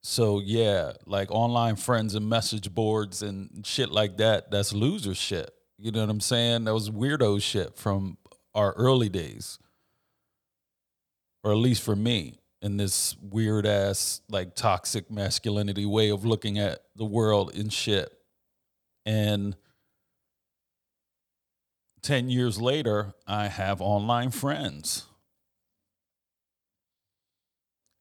So yeah, like online friends and message boards and shit like that. That's loser shit. You know what I'm saying? That was weirdo shit from our early days, or at least for me in this weird ass like toxic masculinity way of looking at the world and shit and 10 years later i have online friends